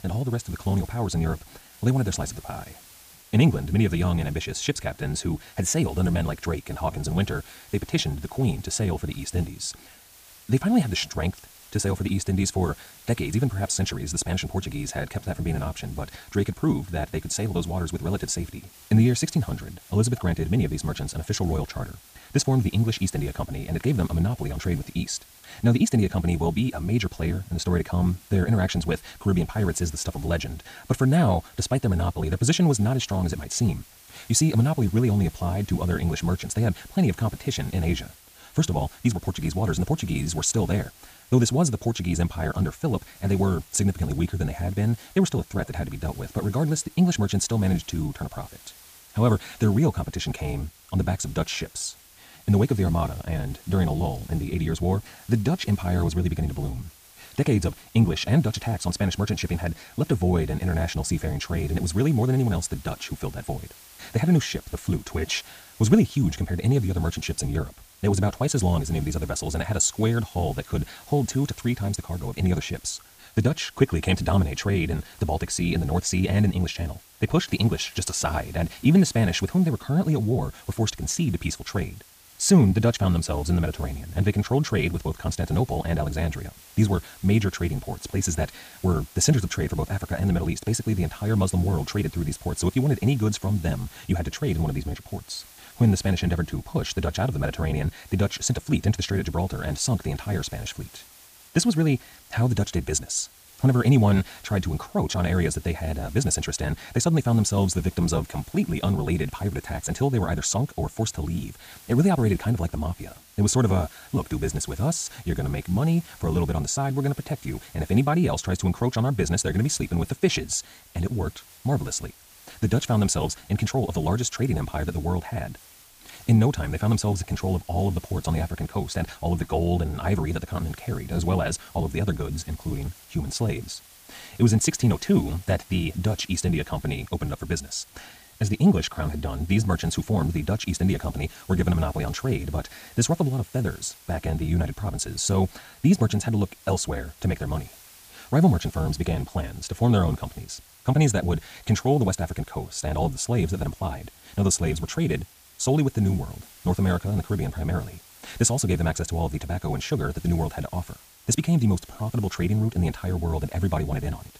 and all the rest of the colonial powers in Europe, well, they wanted their slice of the pie. In England, many of the young and ambitious ship's captains who had sailed under men like Drake and Hawkins and Winter, they petitioned the Queen to sail for the East Indies. They finally had the strength to sail for the East Indies. For decades, even perhaps centuries, the Spanish and Portuguese had kept that from being an option, but Drake had proved that they could sail those waters with relative safety. In the year 1600, Elizabeth granted many of these merchants an official royal charter. This formed the English East India Company and it gave them a monopoly on trade with the East. Now the East India Company will be a major player in the story to come. Their interactions with Caribbean pirates is the stuff of legend. But for now, despite their monopoly, their position was not as strong as it might seem. You see, a monopoly really only applied to other English merchants. They had plenty of competition in Asia. First of all, these were Portuguese waters and the Portuguese were still there. Though this was the Portuguese Empire under Philip, and they were significantly weaker than they had been, they were still a threat that had to be dealt with. But regardless, the English merchants still managed to turn a profit. However, their real competition came on the backs of Dutch ships. In the wake of the Armada, and during a lull in the Eighty Years' War, the Dutch Empire was really beginning to bloom decades of english and dutch attacks on spanish merchant shipping had left a void in international seafaring trade and it was really more than anyone else the dutch who filled that void. they had a new ship the flute which was really huge compared to any of the other merchant ships in europe it was about twice as long as any of these other vessels and it had a squared hull that could hold two to three times the cargo of any other ships the dutch quickly came to dominate trade in the baltic sea in the north sea and in the english channel. They pushed the English just aside, and even the Spanish, with whom they were currently at war, were forced to concede to peaceful trade. Soon, the Dutch found themselves in the Mediterranean, and they controlled trade with both Constantinople and Alexandria. These were major trading ports, places that were the centers of trade for both Africa and the Middle East. Basically, the entire Muslim world traded through these ports, so if you wanted any goods from them, you had to trade in one of these major ports. When the Spanish endeavored to push the Dutch out of the Mediterranean, the Dutch sent a fleet into the Strait of Gibraltar and sunk the entire Spanish fleet. This was really how the Dutch did business. Whenever anyone tried to encroach on areas that they had a business interest in, they suddenly found themselves the victims of completely unrelated pirate attacks until they were either sunk or forced to leave. It really operated kind of like the mafia. It was sort of a look, do business with us. You're going to make money for a little bit on the side. We're going to protect you. And if anybody else tries to encroach on our business, they're going to be sleeping with the fishes. And it worked marvelously. The Dutch found themselves in control of the largest trading empire that the world had. In no time, they found themselves in control of all of the ports on the African coast and all of the gold and ivory that the continent carried, as well as all of the other goods, including. Human slaves. It was in 1602 that the Dutch East India Company opened up for business. As the English crown had done, these merchants who formed the Dutch East India Company were given a monopoly on trade, but this ruffled a lot of feathers back in the United Provinces, so these merchants had to look elsewhere to make their money. Rival merchant firms began plans to form their own companies. Companies that would control the West African coast and all of the slaves that that implied. Now, those slaves were traded solely with the New World, North America and the Caribbean primarily. This also gave them access to all of the tobacco and sugar that the New World had to offer. This became the most profitable trading route in the entire world, and everybody wanted in on it.